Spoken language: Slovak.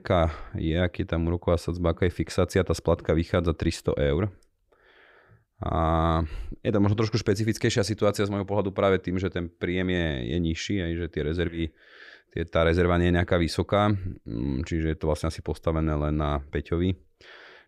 je, aký je tam úroková sadzba, aká je fixácia, tá splatka vychádza 300 eur. A je to možno trošku špecifickejšia situácia z môjho pohľadu práve tým, že ten príjem je, je, nižší, aj že tie rezervy, tie, tá rezerva nie je nejaká vysoká, čiže je to vlastne asi postavené len na Peťovi.